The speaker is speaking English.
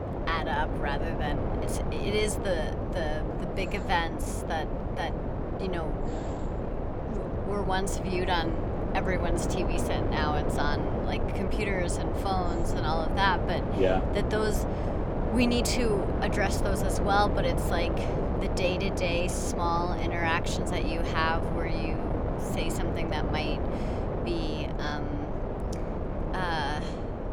add up, rather than it's it is the the the big events that that you know w- were once viewed on everyone's TV set. Now it's on like computers and phones and all of that. But yeah. that those. We need to address those as well, but it's like the day to day small interactions that you have where you say something that might be um,